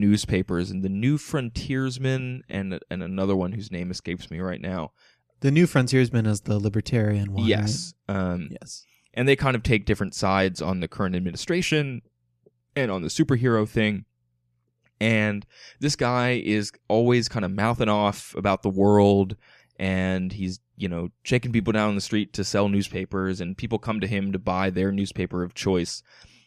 and the New Frontiersman and, and another one whose name escapes me right now. The New Frontiersman is the libertarian one. Yes, um, yes, and they kind of take different sides on the current administration. On the superhero thing. And this guy is always kind of mouthing off about the world. And he's, you know, shaking people down the street to sell newspapers. And people come to him to buy their newspaper of choice.